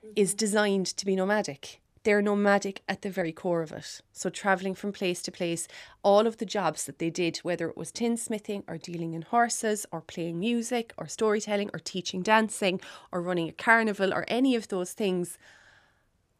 is designed to be nomadic. They're nomadic at the very core of it. So, travelling from place to place, all of the jobs that they did, whether it was tinsmithing or dealing in horses or playing music or storytelling or teaching dancing or running a carnival or any of those things,